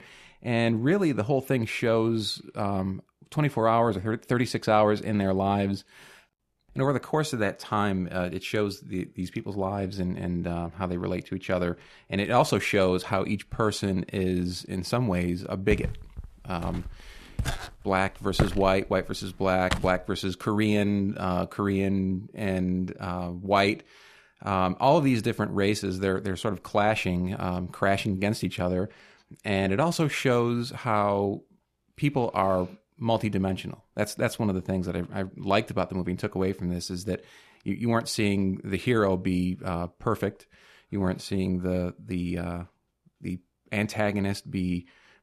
And really, the whole thing shows. Um, 24 hours or 36 hours in their lives. And over the course of that time, uh, it shows the, these people's lives and, and uh, how they relate to each other. And it also shows how each person is, in some ways, a bigot. Um, black versus white, white versus black, black versus Korean, uh, Korean and uh, white. Um, all of these different races, they're, they're sort of clashing, um, crashing against each other. And it also shows how people are. Multi-dimensional. That's that's one of the things that I, I liked about the movie and took away from this is that you, you weren't seeing the hero be uh, perfect. You weren't seeing the the uh, the antagonist be